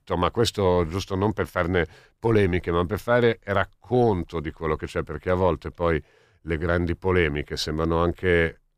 ma questo giusto non per farne polemiche, ma per fare racconto di quello che c'è, perché a volte poi le grandi polemiche sembrano anche